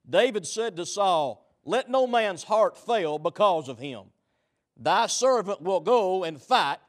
david said to saul let no man's heart fail because of him thy servant will go and fight